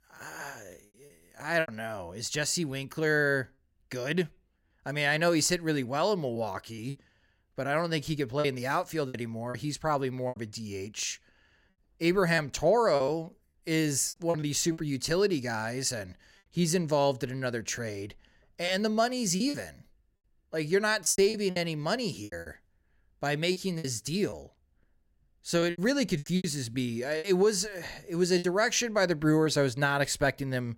I don't know. Is Jesse Winkler good? I mean, I know he's hit really well in Milwaukee, but I don't think he could play in the outfield anymore. He's probably more of a DH. Abraham Toro is one of these super utility guys and he's involved in another trade and the money's even. Like you're not saving any money here by making this deal. So it really confuses me. It was it was a direction by the Brewers. I was not expecting them